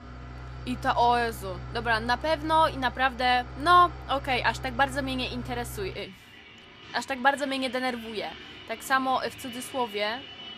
I to OEzu. Dobra, na pewno i naprawdę, no okej, okay, aż tak bardzo mnie nie interesuje. Yy, aż tak bardzo mnie nie denerwuje. Tak samo w cudzysłowie,